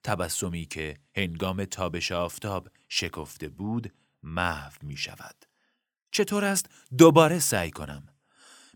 تبسمی که هنگام تابش آفتاب شکفته بود محو می شود. چطور است دوباره سعی کنم؟